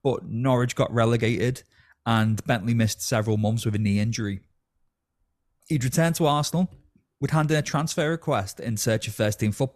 But Norwich got relegated. And Bentley missed several months with a knee injury. He'd return to Arsenal, would hand in a transfer request in search of first team